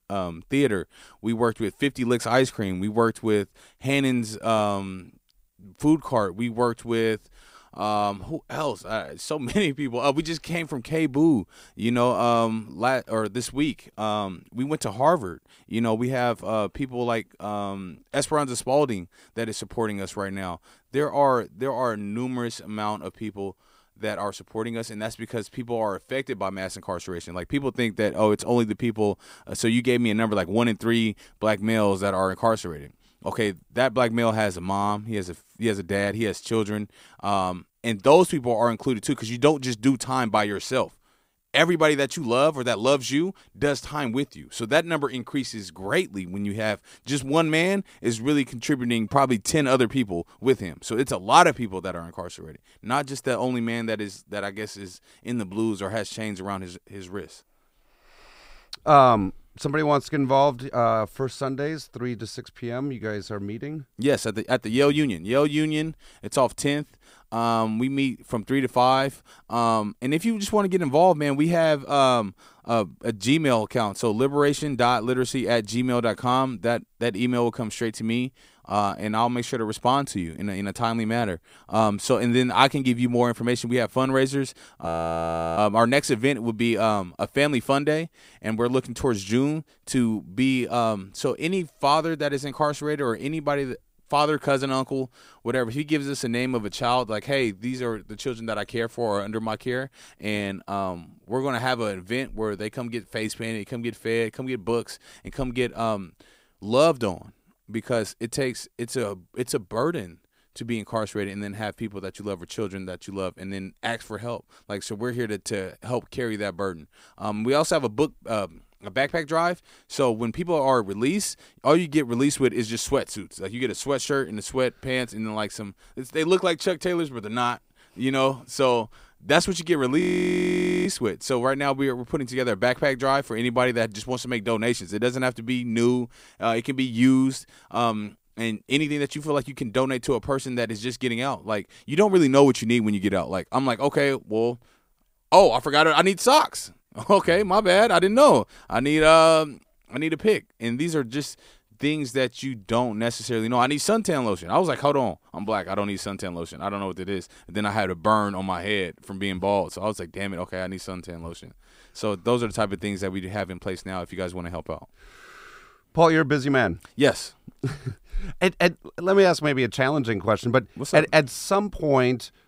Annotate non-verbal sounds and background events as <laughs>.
um, Theater. We worked with Fifty Licks Ice Cream. We worked with Hannon's um, Food Cart. We worked with. Um, who else? Uh, so many people. Uh, we just came from Cabo, you know. Um, last, or this week. Um, we went to Harvard. You know, we have uh, people like um Esperanza Spalding that is supporting us right now. There are there are a numerous amount of people that are supporting us, and that's because people are affected by mass incarceration. Like people think that oh, it's only the people. So you gave me a number like one in three black males that are incarcerated okay that black male has a mom he has a he has a dad he has children um and those people are included too because you don't just do time by yourself everybody that you love or that loves you does time with you so that number increases greatly when you have just one man is really contributing probably 10 other people with him so it's a lot of people that are incarcerated not just the only man that is that i guess is in the blues or has chains around his his wrist um somebody wants to get involved uh, first sundays 3 to 6 p.m you guys are meeting yes at the, at the yale union yale union it's off 10th um, we meet from 3 to 5 um, and if you just want to get involved man we have um, a, a gmail account so liberation literacy at gmail.com that, that email will come straight to me uh, and I'll make sure to respond to you in a, in a timely manner. Um, so, and then I can give you more information. We have fundraisers. Um, our next event would be um, a family fun day, and we're looking towards June to be um, so any father that is incarcerated or anybody that, father, cousin, uncle, whatever, he gives us a name of a child, like, hey, these are the children that I care for or are under my care. And um, we're going to have an event where they come get face painted, come get fed, come get books, and come get um, loved on because it takes it's a it's a burden to be incarcerated and then have people that you love or children that you love and then ask for help like so we're here to, to help carry that burden um, we also have a book um, a backpack drive so when people are released all you get released with is just sweatsuits like you get a sweatshirt and the sweatpants and then like some it's, they look like chuck taylor's but they're not you know so that's what you get released with so right now we are, we're putting together a backpack drive for anybody that just wants to make donations it doesn't have to be new uh, it can be used um, and anything that you feel like you can donate to a person that is just getting out like you don't really know what you need when you get out like i'm like okay well oh i forgot it. i need socks okay my bad i didn't know i need uh, I need a pick and these are just things that you don't necessarily know i need suntan lotion i was like hold on i'm black i don't need suntan lotion i don't know what it is and then i had a burn on my head from being bald so i was like damn it okay i need suntan lotion so those are the type of things that we have in place now if you guys want to help out Paul, you're a busy man. Yes. <laughs> at, at, let me ask maybe a challenging question. But at, at some point,